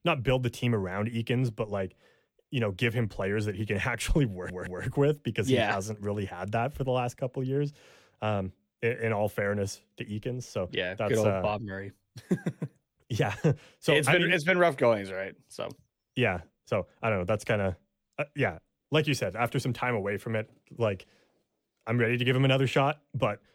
not build the team around Ekans, but like, you know, give him players that he can actually work with because yeah. he hasn't really had that for the last couple of years. Um, in, in all fairness to Eakins, so yeah, that's, good old uh, Bob Murray. yeah, so yeah, it's been I mean, it's been rough goings, right? So yeah, so I don't know. That's kind of uh, yeah, like you said, after some time away from it, like I'm ready to give him another shot, but.